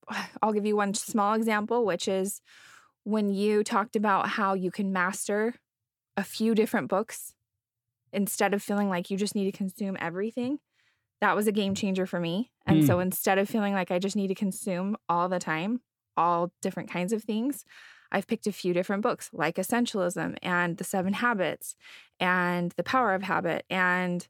give you one small example, which is when you talked about how you can master a few different books instead of feeling like you just need to consume everything. That was a game changer for me. And mm. so instead of feeling like I just need to consume all the time, all different kinds of things, I've picked a few different books like Essentialism and The Seven Habits and The Power of Habit. And